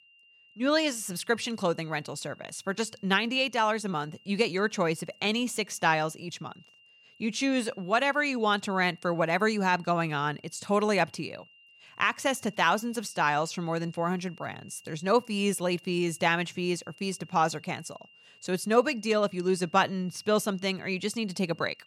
Newly is a subscription clothing rental service. For just $98 a month, you get your choice of any six styles each month. You choose whatever you want to rent for whatever you have going on, it's totally up to you. Access to thousands of styles from more than 400 brands. There's no fees, late fees, damage fees, or fees to pause or cancel. So it's no big deal if you lose a button, spill something, or you just need to take a break.